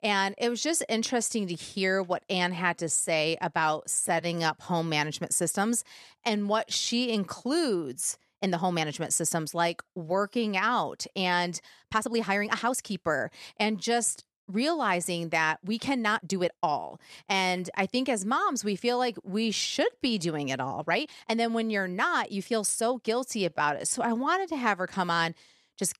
And it was just interesting to hear what Anne had to say about setting up home management systems and what she includes in the home management systems, like working out and possibly hiring a housekeeper and just. Realizing that we cannot do it all. And I think as moms, we feel like we should be doing it all, right? And then when you're not, you feel so guilty about it. So I wanted to have her come on, just